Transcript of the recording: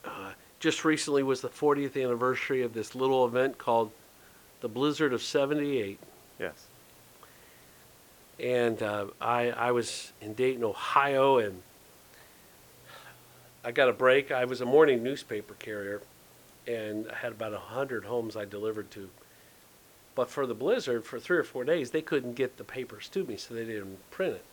just recently was the 40th anniversary of this little event called the Blizzard of 78. Yes. And uh, I, I was in Dayton, Ohio, and I got a break. I was a morning newspaper carrier, and I had about 100 homes I delivered to. But for the blizzard, for three or four days, they couldn't get the papers to me, so they didn't print it.